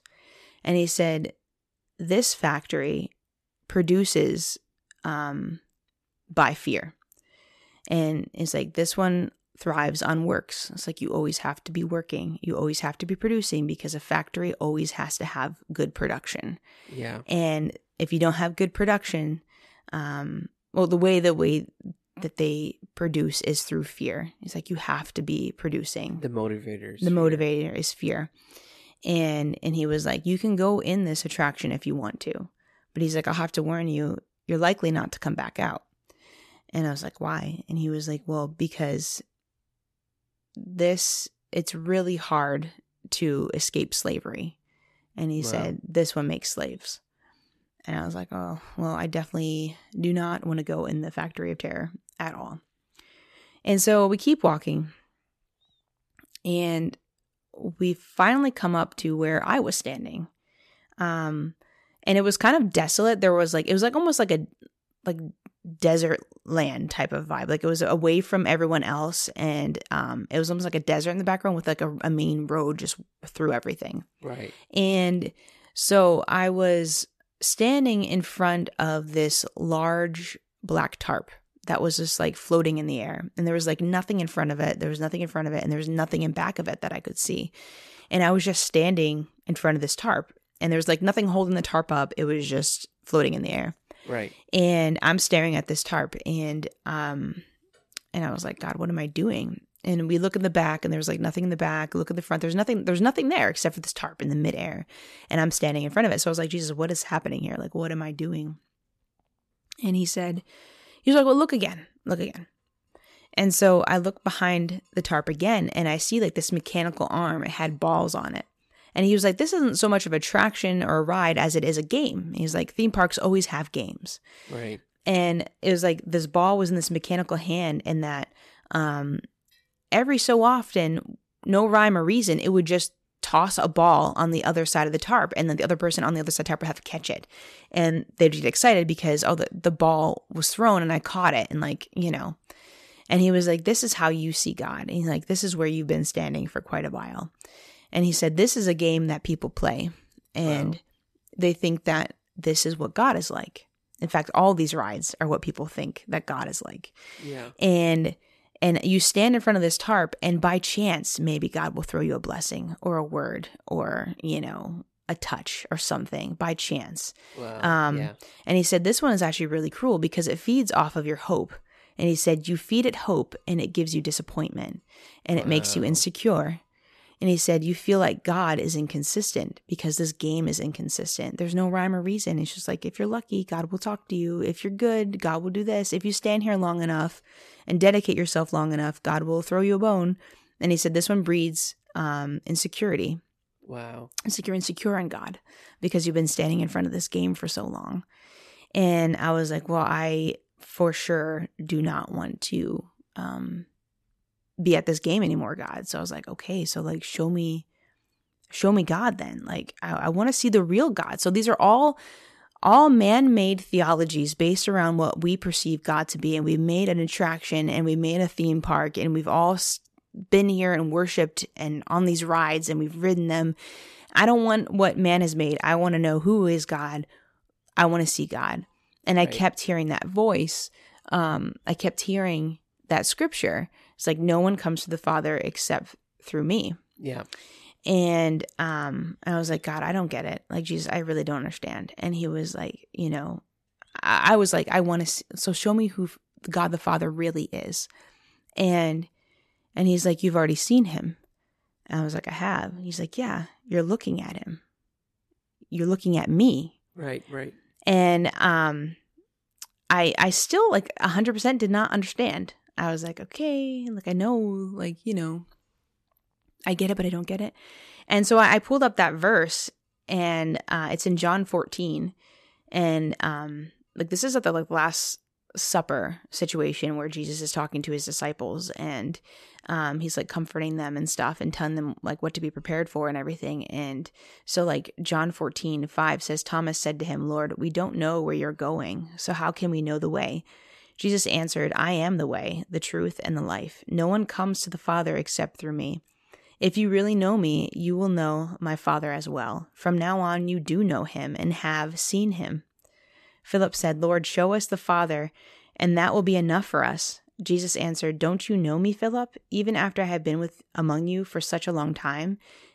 And he said this factory produces um, by fear, and it's like this one thrives on works. It's like you always have to be working, you always have to be producing because a factory always has to have good production. Yeah, and if you don't have good production, um well the way the way that they produce is through fear it's like you have to be producing the motivators the fear. motivator is fear and and he was like you can go in this attraction if you want to but he's like i'll have to warn you you're likely not to come back out and i was like why and he was like well because this it's really hard to escape slavery and he wow. said this one makes slaves and i was like oh well i definitely do not want to go in the factory of terror at all and so we keep walking and we finally come up to where i was standing um and it was kind of desolate there was like it was like almost like a like desert land type of vibe like it was away from everyone else and um it was almost like a desert in the background with like a, a main road just through everything right and so i was standing in front of this large black tarp that was just like floating in the air and there was like nothing in front of it there was nothing in front of it and there was nothing in back of it that i could see and i was just standing in front of this tarp and there was like nothing holding the tarp up it was just floating in the air right and i'm staring at this tarp and um and i was like god what am i doing and we look in the back and there's like nothing in the back. Look at the front. There's nothing, there's nothing there except for this tarp in the midair. And I'm standing in front of it. So I was like, Jesus, what is happening here? Like, what am I doing? And he said, He was like, Well, look again. Look again. And so I look behind the tarp again and I see like this mechanical arm It had balls on it. And he was like, This isn't so much of a traction or a ride as it is a game. He's like, theme parks always have games. Right. And it was like this ball was in this mechanical hand in that, um, Every so often, no rhyme or reason, it would just toss a ball on the other side of the tarp, and then the other person on the other side of the tarp would have to catch it. And they'd get excited because, oh, the, the ball was thrown and I caught it. And, like, you know, and he was like, This is how you see God. And he's like, This is where you've been standing for quite a while. And he said, This is a game that people play, and wow. they think that this is what God is like. In fact, all these rides are what people think that God is like. Yeah. And, and you stand in front of this tarp and by chance maybe god will throw you a blessing or a word or you know a touch or something by chance well, um, yeah. and he said this one is actually really cruel because it feeds off of your hope and he said you feed it hope and it gives you disappointment and it oh. makes you insecure and he said you feel like god is inconsistent because this game is inconsistent there's no rhyme or reason it's just like if you're lucky god will talk to you if you're good god will do this if you stand here long enough and dedicate yourself long enough god will throw you a bone and he said this one breeds um, insecurity wow insecure like insecure in god because you've been standing in front of this game for so long and i was like well i for sure do not want to um, be at this game anymore god so i was like okay so like show me show me god then like i, I want to see the real god so these are all all man-made theologies based around what we perceive god to be and we've made an attraction and we made a theme park and we've all been here and worshiped and on these rides and we've ridden them i don't want what man has made i want to know who is god i want to see god and right. i kept hearing that voice um i kept hearing that scripture it's like no one comes to the father except through me yeah and um, i was like god i don't get it like jesus i really don't understand and he was like you know i, I was like i want to so show me who god the father really is and and he's like you've already seen him And i was like i have and he's like yeah you're looking at him you're looking at me right right and um i i still like 100% did not understand I was like, okay, like I know, like, you know, I get it, but I don't get it. And so I, I pulled up that verse and uh it's in John fourteen. And um, like this is at the like last supper situation where Jesus is talking to his disciples and um he's like comforting them and stuff and telling them like what to be prepared for and everything. And so like John fourteen five says, Thomas said to him, Lord, we don't know where you're going, so how can we know the way? Jesus answered I am the way the truth and the life no one comes to the father except through me if you really know me you will know my father as well from now on you do know him and have seen him philip said lord show us the father and that will be enough for us jesus answered don't you know me philip even after i have been with among you for such a long time